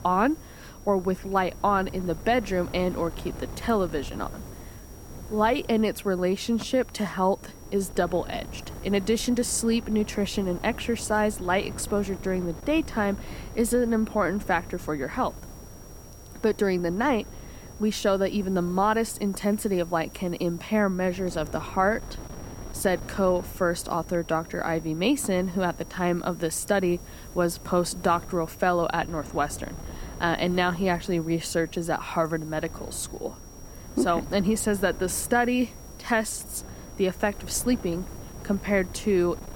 on or with light on in the bedroom and or keep the television on light and its relationship to health is double-edged in addition to sleep nutrition and exercise light exposure during the daytime is an important factor for your health but during the night we show that even the modest intensity of light can impair measures of the heart said co-first author dr ivy mason who at the time of this study was postdoctoral fellow at northwestern uh, and now he actually researches at harvard medical school so, and he says that the study tests the effect of sleeping compared to